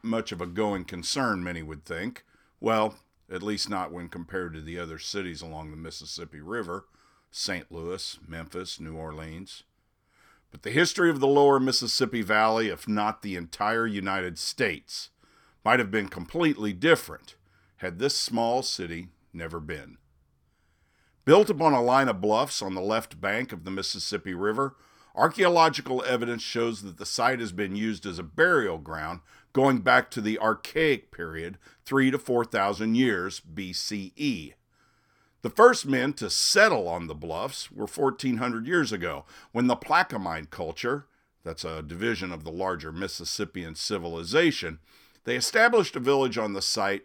much of a going concern, many would think. Well, at least not when compared to the other cities along the Mississippi River St. Louis, Memphis, New Orleans. But the history of the lower Mississippi Valley, if not the entire United States, might have been completely different had this small city never been. Built upon a line of bluffs on the left bank of the Mississippi River. Archaeological evidence shows that the site has been used as a burial ground going back to the Archaic period, three to four thousand years BCE. The first men to settle on the bluffs were 1,400 years ago, when the Plaquemine culture—that's a division of the larger Mississippian civilization—they established a village on the